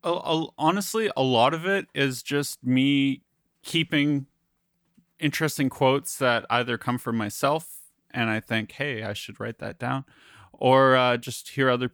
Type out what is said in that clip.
Uh, uh, honestly, a lot of it is just me keeping interesting quotes that either come from myself and I think, hey, I should write that down, or uh, just hear other